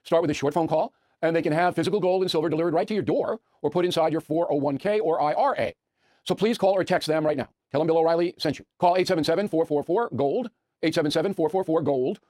Start with a short phone call, and they can have physical gold and silver delivered right to your door or put inside your 401k or IRA. So please call or text them right now. Tell them Bill O'Reilly sent you. Call 877 444 Gold, 877 444 Gold,